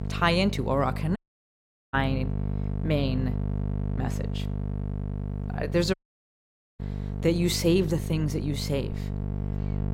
tie into or are connected my main message. Uh, there's a that you save the things that you save.